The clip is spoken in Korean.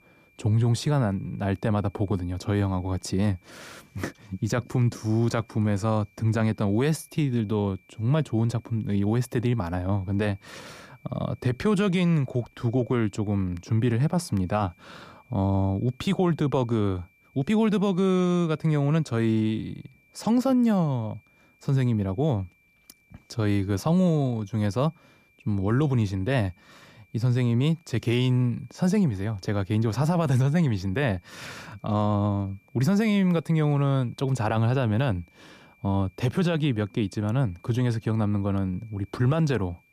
종종 시간 날 때마다 보거든요. 저희 형하고 같이 이 작품 두 작품에서 등장했던 OST들도 정말 좋은 작품, 의 OST들이 많아요. 근데 어, 대표적인 곡두 곡을 조금 준비를 해봤습니다. 어, 우피 골드버그, 우피 골드버그 같은 경우는 저희 성선녀 선생님이라고 저희 그 성우 중에서 좀 원로분이신데. 이 선생님이 제 개인 선생님이세요. 제가 개인적으로 사사받은 선생님이신데, 어 우리 선생님 같은 경우는 조금 자랑을 하자면은 어 대표작이 몇개 있지만은 그 중에서 기억 남는 거는 우리 불만제로